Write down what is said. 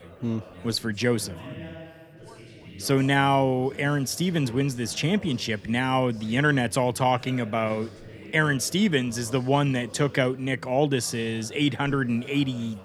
was for joseph so now Aaron Stevens wins this championship. Now the internet's all talking about Aaron Stevens is the one that took out Nick Aldis's eight hundred and